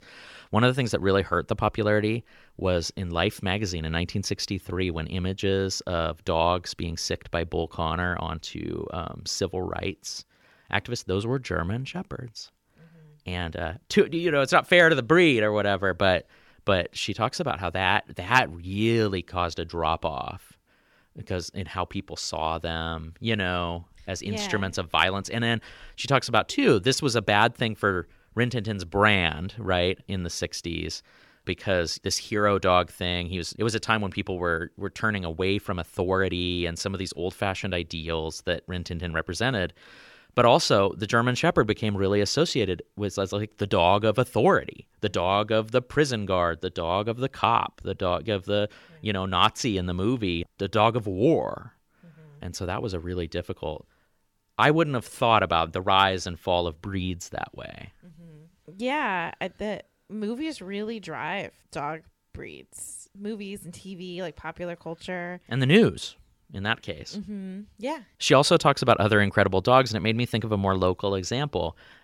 One of the things that really hurt the popularity was in Life Magazine in 1963 when images of dogs being sicked by Bull Connor onto um, civil rights. Activists; those were German shepherds, mm-hmm. and uh, to, you know it's not fair to the breed or whatever. But but she talks about how that that really caused a drop off because in how people saw them, you know, as instruments yeah. of violence. And then she talks about too this was a bad thing for Rin Tintin's brand, right in the '60s, because this hero dog thing. He was it was a time when people were were turning away from authority and some of these old fashioned ideals that Rin Tintin represented. But also, the German Shepherd became really associated with as like, the dog of authority, the dog of the prison guard, the dog of the cop, the dog of the, you know, Nazi in the movie, the dog of war. Mm-hmm. And so that was a really difficult. I wouldn't have thought about the rise and fall of breeds that way.: mm-hmm. Yeah, the movies really drive dog breeds, movies and TV, like popular culture and the news. In that case, mm-hmm. yeah. She also talks about other incredible dogs, and it made me think of a more local example.